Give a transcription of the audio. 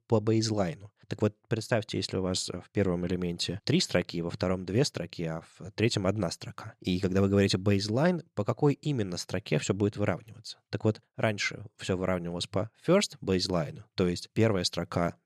по бейзлайну. Так вот, представьте, если у вас в первом элементе три строки, во втором две строки, а в третьем одна строка. И когда вы говорите бейзлайн, по какой именно строке все будет выравниваться? Так вот, раньше все выравнивалось по first бейзлайну, то есть первая строка